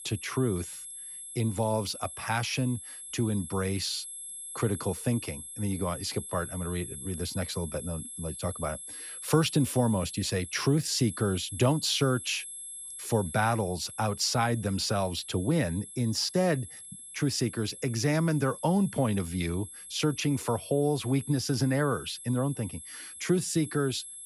to truth involves a passion to embrace critical thinking. I mean, you go on, you skip part. I'm going to read read this next little bit, and then let you talk about it. First and foremost, you say truth seekers don't search for battles outside themselves to win. Instead, truth seekers examine their own point of view, searching for holes, weaknesses, and errors in their own thinking. Truth seekers